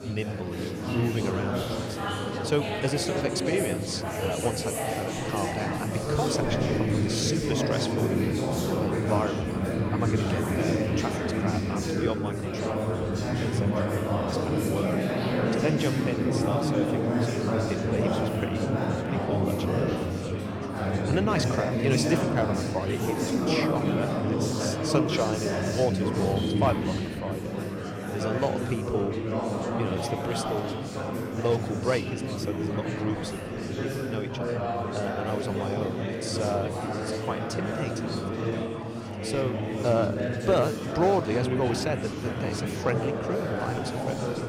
nimble and you're moving around the place so as a sort of experience uh, once i'd kind of calmed down and because actually you come from this super stressful an environment of am i going to get there The traffic's crap it's beyond my control etc and your mind's kind of whirring to then jump in and start surfing sort of man-made waves was pretty pretty cool actually so cool dude. yeah and a nice crowd you know it's a different crowd on a friday it was chocker because it's mm. sun shining the water's warm it's five o'clock on a friday there's a lot of people you know it's the bristol Local break, isn't it? So there's a lot of groups of people that know each other, uh, and I was on my own, and it's uh, it's quite intimidating, even, you know. So, uh, but broadly, as we've always said, that that it's a friendly crew. The lineups a friendly